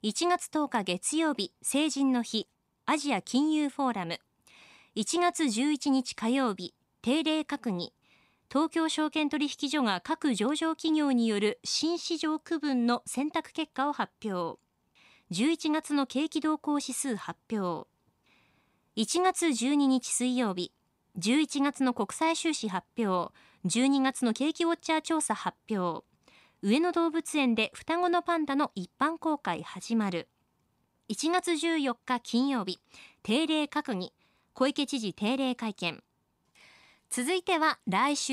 月10日月曜日成人の日アアジア金融フォーラム1月11日火曜日定例閣議東京証券取引所が各上場企業による新市場区分の選択結果を発表11月の景気動向指数発表1月12日水曜日11月の国際収支発表12月の景気ウォッチャー調査発表上野動物園で双子のパンダの一般公開始まる1月14日金曜日、定例閣議、小池知事定例会見。続いては、来